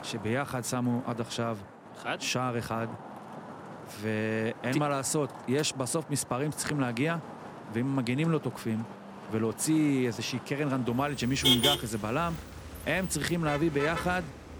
שביחד שמו עד עכשיו אחד? שער אחד. ואין ת... מה לעשות יש בסוף מספרים שצריכים להגיע. ואם מגינים לא תוקפים ולהוציא איזושהי קרן רנדומלית שמישהו ינגח איזה בלם. הם צריכים להביא ביחד